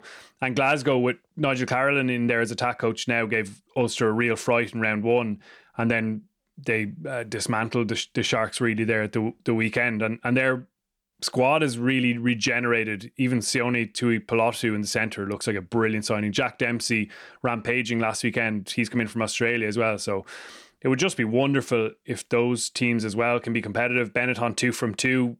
And Glasgow, with Nigel Carroll in there as attack coach now, gave Ulster a real fright in round one. And then they uh, dismantled the Sharks really there at the, the weekend. And, and they're Squad has really regenerated. Even Sione Tui in the centre looks like a brilliant signing. Jack Dempsey rampaging last weekend. He's coming from Australia as well. So it would just be wonderful if those teams as well can be competitive. Benetton, two from two,